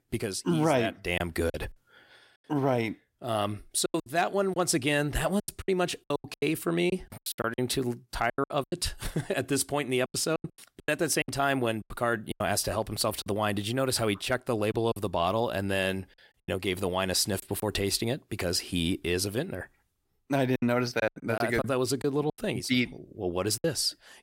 because he's right. that damn good. Right. Um. So that one, once again, that one's pretty much okay for me. I'm starting to tire of it at this point in the episode. But at the same time, when Picard, you know, asked to help himself to the wine, did you notice how he checked the label of the bottle and then, you know, gave the wine a sniff before tasting it because he is a vintner. I didn't notice that. That's uh, a good I thought that was a good little thing. He said, well, what is this?